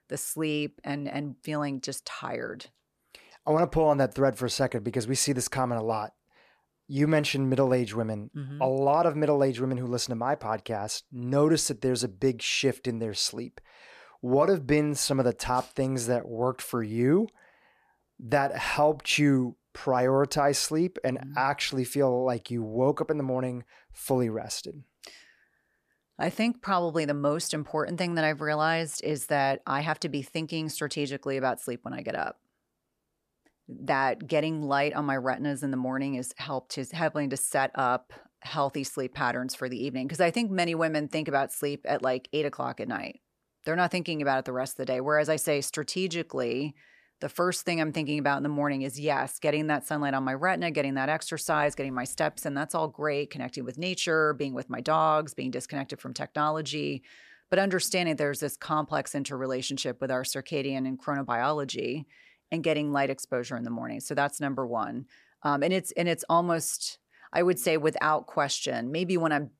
the sleep and and feeling just tired i want to pull on that thread for a second because we see this comment a lot you mentioned middle-aged women mm-hmm. a lot of middle-aged women who listen to my podcast notice that there's a big shift in their sleep what have been some of the top things that worked for you that helped you Prioritize sleep and mm-hmm. actually feel like you woke up in the morning fully rested? I think probably the most important thing that I've realized is that I have to be thinking strategically about sleep when I get up. That getting light on my retinas in the morning is, help to, is helping to set up healthy sleep patterns for the evening. Because I think many women think about sleep at like eight o'clock at night, they're not thinking about it the rest of the day. Whereas I say strategically, the first thing I'm thinking about in the morning is yes, getting that sunlight on my retina, getting that exercise, getting my steps, and that's all great. Connecting with nature, being with my dogs, being disconnected from technology, but understanding there's this complex interrelationship with our circadian and chronobiology, and getting light exposure in the morning. So that's number one, um, and it's and it's almost I would say without question. Maybe when I'm